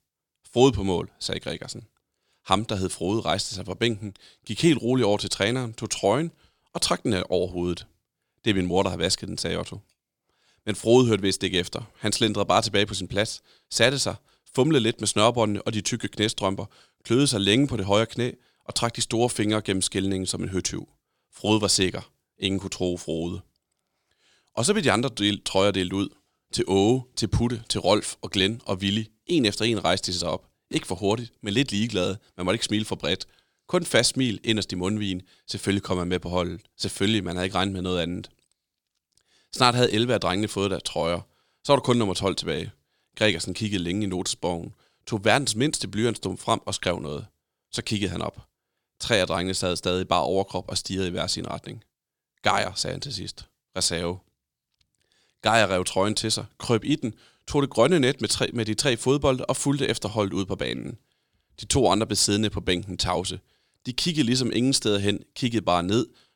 Frode på mål, sagde Gregersen. Ham, der hed Frode, rejste sig fra bænken, gik helt roligt over til træneren, tog trøjen og trak den over hovedet. Det er min mor, der har vasket den, sagde Otto. Men Frode hørte vist ikke efter. Han slendrede bare tilbage på sin plads, satte sig, fumlede lidt med snørbåndene og de tykke knæstrømper, klødede sig længe på det højre knæ, og trak de store fingre gennem skældningen som en høtyv. Frode var sikker. Ingen kunne tro Frode. Og så blev de andre del, trøjer delt ud. Til Åge, til Putte, til Rolf og Glenn og Willy. En efter en rejste de sig op. Ikke for hurtigt, men lidt ligeglade. Man måtte ikke smile for bredt. Kun fast smil inderst i mundvigen. Selvfølgelig kom man med på holdet. Selvfølgelig, man havde ikke regnet med noget andet. Snart havde 11 af drengene fået deres trøjer. Så var der kun nummer 12 tilbage. Gregersen kiggede længe i notesbogen. Tog verdens mindste blyantstum frem og skrev noget. Så kiggede han op. Tre af drengene sad stadig bare overkrop og stirrede i hver sin retning. Geier, sagde han til sidst. Reserve. Geier rev trøjen til sig, krøb i den, tog det grønne net med, tre, med, de tre fodbold og fulgte efterholdet ud på banen. De to andre blev på bænken tavse. De kiggede ligesom ingen steder hen, kiggede bare ned,